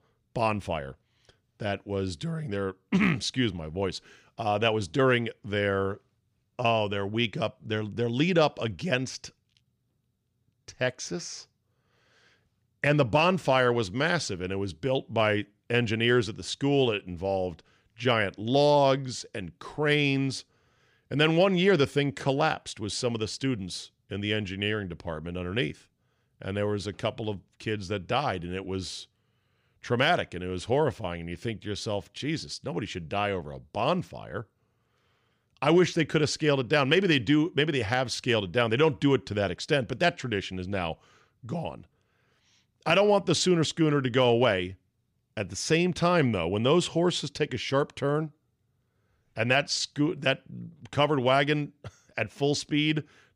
bonfire that was during their excuse my voice uh, that was during their oh their week up their their lead up against Texas and the bonfire was massive and it was built by engineers at the school it involved giant logs and cranes and then one year the thing collapsed with some of the students in the engineering department underneath and there was a couple of kids that died and it was traumatic and it was horrifying and you think to yourself jesus nobody should die over a bonfire i wish they could have scaled it down maybe they do maybe they have scaled it down they don't do it to that extent but that tradition is now gone i don't want the sooner schooner to go away at the same time though when those horses take a sharp turn and that, sco- that covered wagon at full speed